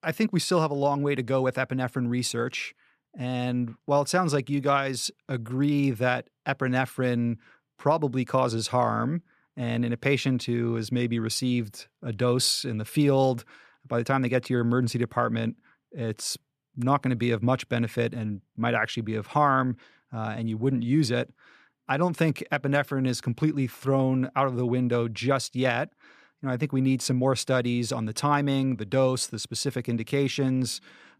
I think we still have a long way to go with epinephrine research. And while it sounds like you guys agree that epinephrine probably causes harm, and in a patient who has maybe received a dose in the field, by the time they get to your emergency department, it's not going to be of much benefit and might actually be of harm, uh, and you wouldn't use it. I don't think epinephrine is completely thrown out of the window just yet. You know, I think we need some more studies on the timing, the dose, the specific indications.